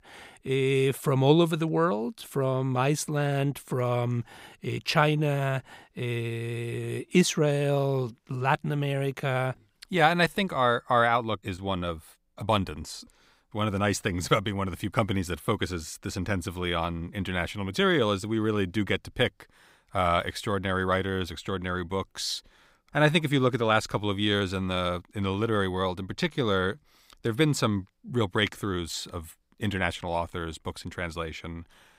from all over the world, from Iceland, from China, Israel, Latin America, yeah, and I think our our outlook is one of abundance. One of the nice things about being one of the few companies that focuses this intensively on international material is that we really do get to pick uh, extraordinary writers, extraordinary books. And I think if you look at the last couple of years in the in the literary world, in particular, there have been some real breakthroughs of international authors, books in translation,